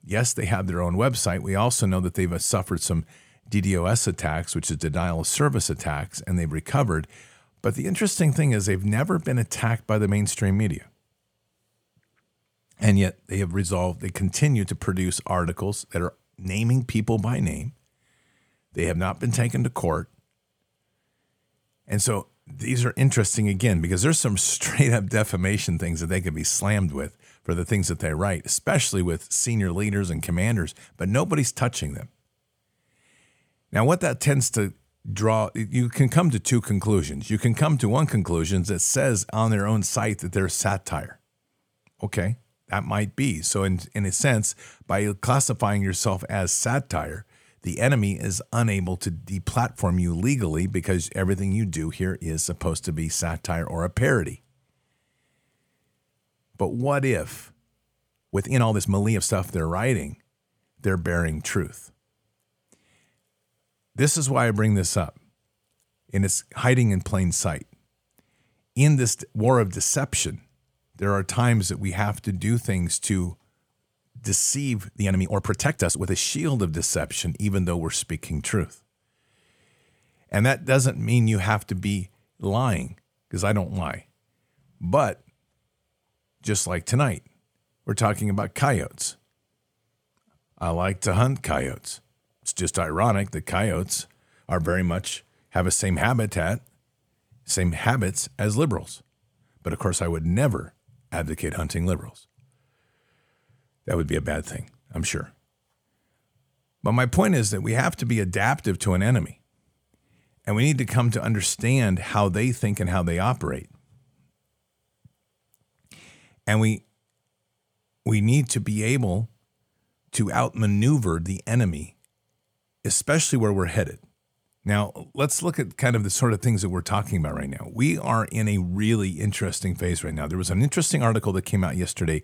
yes they have their own website we also know that they've suffered some ddos attacks which is denial of service attacks and they've recovered but the interesting thing is they've never been attacked by the mainstream media and yet they have resolved, they continue to produce articles that are naming people by name. They have not been taken to court. And so these are interesting again because there's some straight up defamation things that they could be slammed with for the things that they write, especially with senior leaders and commanders, but nobody's touching them. Now, what that tends to draw, you can come to two conclusions. You can come to one conclusion that says on their own site that they're satire. Okay. That might be. So in, in a sense, by classifying yourself as satire, the enemy is unable to deplatform you legally because everything you do here is supposed to be satire or a parody. But what if, within all this melee of stuff they're writing, they're bearing truth? This is why I bring this up. And it's hiding in plain sight. In this war of deception, There are times that we have to do things to deceive the enemy or protect us with a shield of deception, even though we're speaking truth. And that doesn't mean you have to be lying, because I don't lie. But just like tonight, we're talking about coyotes. I like to hunt coyotes. It's just ironic that coyotes are very much have the same habitat, same habits as liberals. But of course I would never advocate hunting liberals. That would be a bad thing, I'm sure. But my point is that we have to be adaptive to an enemy. And we need to come to understand how they think and how they operate. And we we need to be able to outmaneuver the enemy, especially where we're headed now let's look at kind of the sort of things that we're talking about right now we are in a really interesting phase right now there was an interesting article that came out yesterday